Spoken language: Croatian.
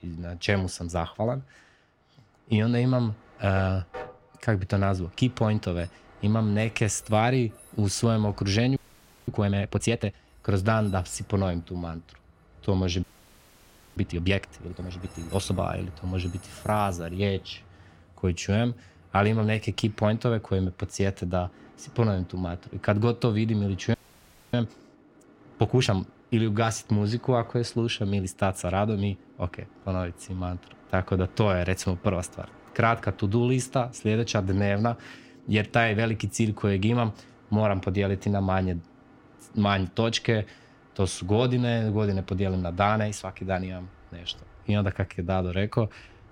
i na čemu sam zahvalan. I onda imam uh, kak bi to nazvao key pointove, imam neke stvari u svojem okruženju koje me pocijete kroz dan da si ponovim tu mantru. To može biti objekt ili to može biti osoba ili to može biti fraza riječ koju čujem ali imam neke key pointove koje me pocijete da si ponovim tu mantru. I kad god to vidim ili čujem pokušam ili ugasit muziku ako je slušam, ili stati sa radom i ok, ponoviti si mantru. Tako da to je recimo prva stvar. Kratka to do lista, sljedeća dnevna, jer taj veliki cilj kojeg imam moram podijeliti na manje, manje točke, to su godine, godine podijelim na dane i svaki dan imam nešto. I onda kako je Dado rekao,